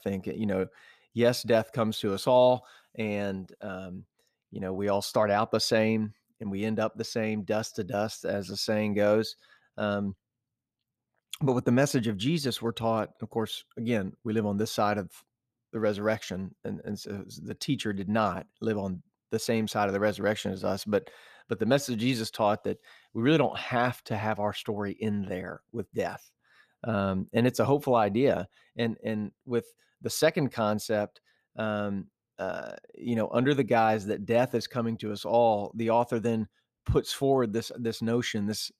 think you know yes death comes to us all and um you know we all start out the same and we end up the same dust to dust, as the saying goes. Um, but with the message of Jesus, we're taught, of course, again, we live on this side of the resurrection, and, and so the teacher did not live on the same side of the resurrection as us. But but the message of Jesus taught that we really don't have to have our story in there with death. Um, and it's a hopeful idea. And and with the second concept, um, uh, you know under the guise that death is coming to us all the author then puts forward this this notion this